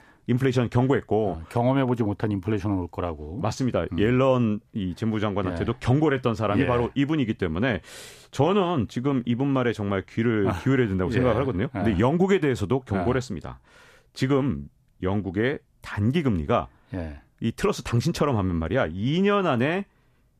인플레이션 경고했고. 어, 경험해보지 못한 인플레이션은 올 거라고. 맞습니다. 음. 옐런 이 재무장관한테도 예. 경고를 했던 사람이 예. 바로 이분이기 때문에 저는 지금 이분 말에 정말 귀를 기울여야 된다고 아, 생각하거든요. 예. 을 그런데 예. 영국에 대해서도 경고를 예. 했습니다. 지금 영국의 단기 금리가 예. 이 트러스 당신처럼 하면 말이야. 2년 안에